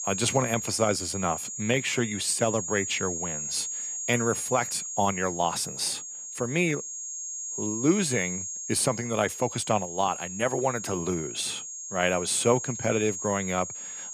I just want to emphasize this enough. Make sure you celebrate your wins and reflect on your losses. For me, losing is something that I focused on a lot. I never wanted to lose, right? I was so competitive growing up.